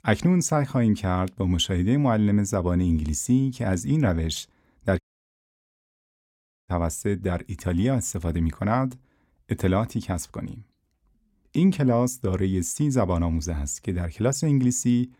اکنون سعی خواهیم کرد با مشاهده معلم زبان انگلیسی که از این روش در متوسط در ایتالیا استفاده می کند اطلاعاتی کسب کنیم. این کلاس دارای سی زبان آموزه است که در کلاس انگلیسی